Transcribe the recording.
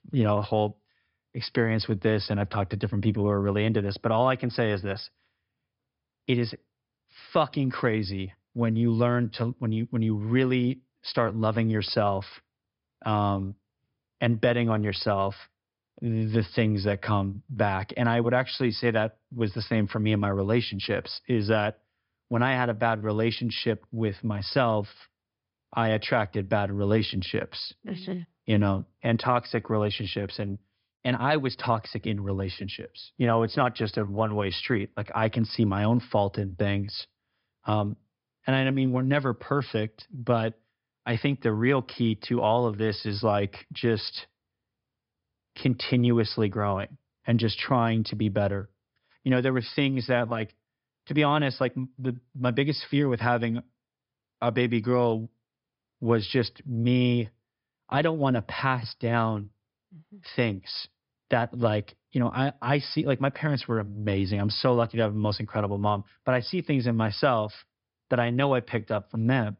you know, whole experience with this. And I've talked to different people who are really into this. But all I can say is this it is fucking crazy when you learn to when you when you really start loving yourself um, and betting on yourself the things that come back and i would actually say that was the same for me in my relationships is that when i had a bad relationship with myself i attracted bad relationships you know and toxic relationships and and i was toxic in relationships you know it's not just a one way street like i can see my own fault in things um and I, I mean we're never perfect but i think the real key to all of this is like just continuously growing and just trying to be better. You know, there were things that like to be honest, like the my biggest fear with having a baby girl was just me. I don't want to pass down mm-hmm. things that like, you know, I I see like my parents were amazing. I'm so lucky to have the most incredible mom, but I see things in myself that I know I picked up from them.